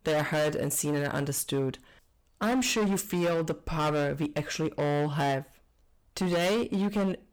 they are heard and seen and understood? I'm sure you feel the power we actually all have. Today, you can